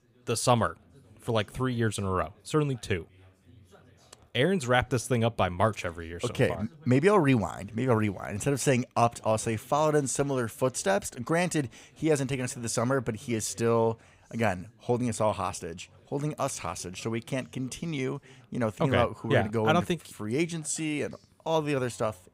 the summer for like three years in a row, certainly two. Aaron's wrapped this thing up by March every year, so okay, far. maybe I'll rewind. Maybe I'll rewind instead of saying upped, I'll say followed in similar footsteps. Granted, he hasn't taken us through the summer, but he is still again holding us all hostage. Holding us hostage, so we can't continue, you know, thinking okay. about who we're yeah. going to go with free agency and all the other stuff